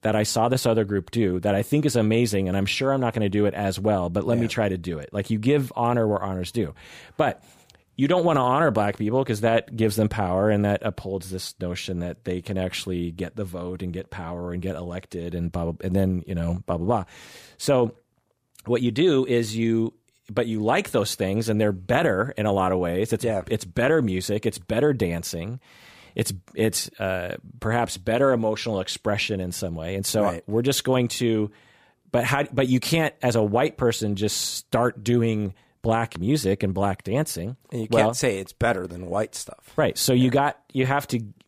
that i saw this other group do that i think is amazing and i'm sure i'm not going to do it as well but let yeah. me try to do it like you give honor where honors due but you don't want to honor black people cuz that gives them power and that upholds this notion that they can actually get the vote and get power and get elected and blah, blah, and then, you know, blah blah blah. So what you do is you but you like those things and they're better in a lot of ways. It's yeah. it's better music, it's better dancing. It's it's uh, perhaps better emotional expression in some way. And so right. we're just going to but how but you can't as a white person just start doing black music and black dancing. And you can't well, say it's better than white stuff. Right. So yeah. you got, you have to